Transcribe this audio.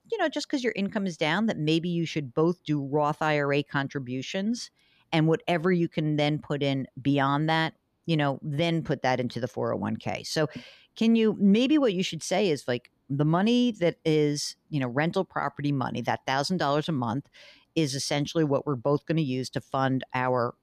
you know just because your income is down, that maybe you should both do Roth IRA contributions, and whatever you can then put in beyond that, you know then put that into the four hundred one k. So, can you maybe what you should say is like the money that is you know rental property money that thousand dollars a month is essentially what we're both going to use to fund our